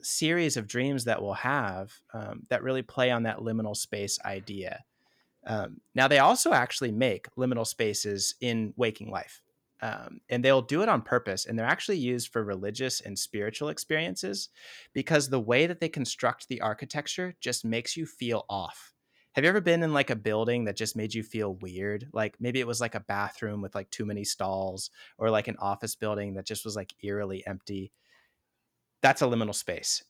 series of dreams that we'll have um, that really play on that liminal space idea. Um, now they also actually make liminal spaces in waking life. Um, and they will do it on purpose and they're actually used for religious and spiritual experiences because the way that they construct the architecture just makes you feel off have you ever been in like a building that just made you feel weird like maybe it was like a bathroom with like too many stalls or like an office building that just was like eerily empty that's a liminal space.